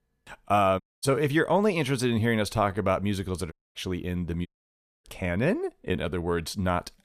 Um, so if you're only interested in hearing us talk about musicals that are actually in the musical canon, in other words, not